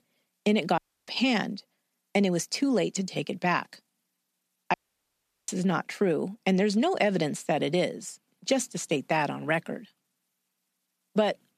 and it got of hand and it was too late to take it back. this is not true, and there's no evidence that it is, just to state that on record. But